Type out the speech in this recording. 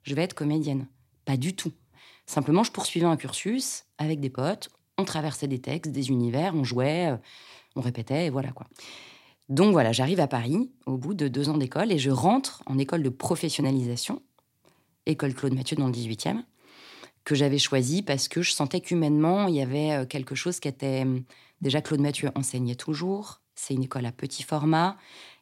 je vais être comédienne. Pas du tout. Simplement, je poursuivais un cursus avec des potes. On traversait des textes, des univers, on jouait, on répétait, et voilà quoi. Donc voilà, j'arrive à Paris au bout de deux ans d'école et je rentre en école de professionnalisation, école Claude Mathieu dans le 18e, que j'avais choisie parce que je sentais qu'humainement, il y avait quelque chose qui était. Déjà, Claude Mathieu enseignait toujours. C'est une école à petit format